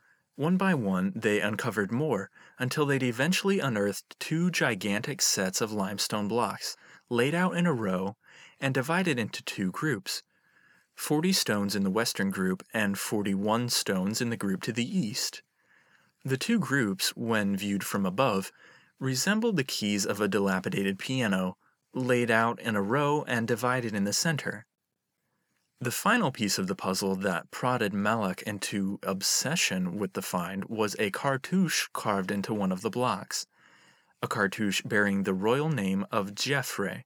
One by one, they uncovered more until they'd eventually unearthed two gigantic sets of limestone blocks, laid out in a row and divided into two groups forty stones in the western group and forty one stones in the group to the east. The two groups, when viewed from above, resembled the keys of a dilapidated piano. Laid out in a row and divided in the center. The final piece of the puzzle that prodded Malek into obsession with the find was a cartouche carved into one of the blocks, a cartouche bearing the royal name of Geoffrey,